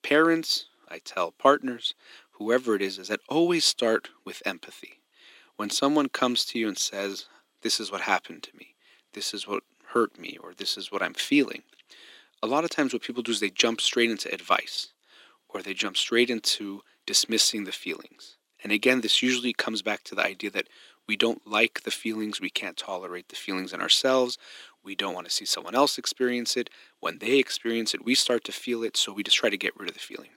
parents i tell partners whoever it is is that always start with empathy when someone comes to you and says this is what happened to me this is what hurt me or this is what i'm feeling a lot of times what people do is they jump straight into advice or they jump straight into dismissing the feelings and again, this usually comes back to the idea that we don't like the feelings, we can't tolerate the feelings in ourselves. We don't want to see someone else experience it. When they experience it, we start to feel it, so we just try to get rid of the feeling.